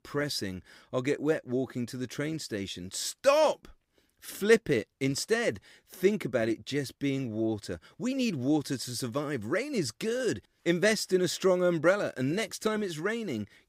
I'll get wet walking to the train station. Stop! Flip it. Instead, think about it just being water. We need water to survive. Rain is good. Invest in a strong umbrella, and next time it's raining,